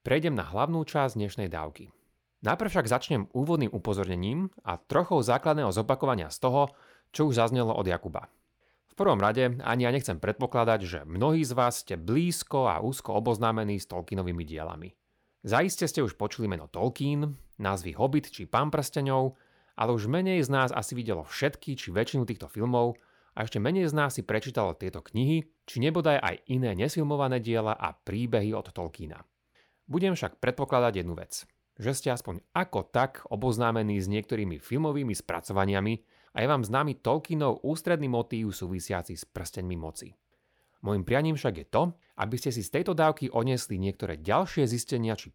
prejdem na hlavnú časť dnešnej dávky. Najprv však začnem úvodným upozornením a trochou základného zopakovania z toho, čo už zaznelo od Jakuba. V prvom rade ani ja nechcem predpokladať, že mnohí z vás ste blízko a úzko oboznámení s Tolkienovými dielami. Zajistie ste už počuli meno Tolkien, názvy Hobbit či Pamprstenov, ale už menej z nás asi videlo všetky či väčšinu týchto filmov. A ešte menej z nás si prečítalo tieto knihy, či nebodaj aj iné nesilmované diela a príbehy od Tolkína. Budem však predpokladať jednu vec, že ste aspoň ako tak oboznámení s niektorými filmovými spracovaniami a je vám známy Tolkienov ústredný motív súvisiaci s prsteňmi moci. Mojim prianím však je to, aby ste si z tejto dávky onesli niektoré ďalšie zistenia či